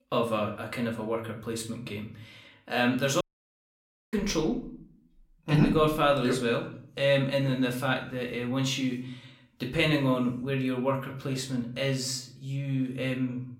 of a, a kind of a worker placement game. Um, there's also control mm-hmm. in the Godfather yep. as well, um, and then the fact that uh, once you, depending on where your worker placement is, you um,